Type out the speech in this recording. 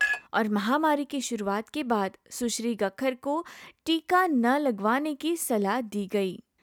और महामारी की शुरुआत के बाद सुश्री गखर को टीका न लगवाने की सलाह दी गई।